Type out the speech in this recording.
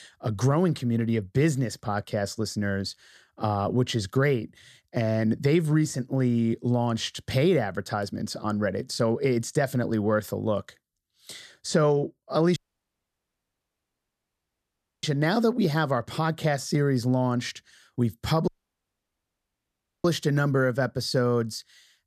a growing community of business podcast listeners, uh, which is great. And they've recently launched paid advertisements on Reddit. So it's definitely worth a look. So, Alicia, now that we have our podcast series launched, we've published a number of episodes.